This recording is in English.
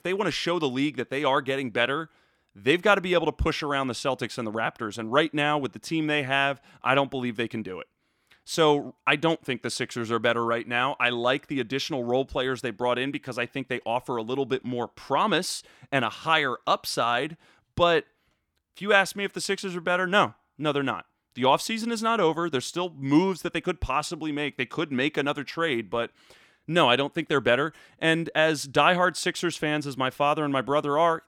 they want to show the league that they are getting better, they've got to be able to push around the Celtics and the Raptors. And right now, with the team they have, I don't believe they can do it. So I don't think the Sixers are better right now. I like the additional role players they brought in because I think they offer a little bit more promise and a higher upside. But if you ask me if the Sixers are better, no, no, they're not. The offseason is not over. There's still moves that they could possibly make. They could make another trade, but no, I don't think they're better. And as diehard Sixers fans as my father and my brother are,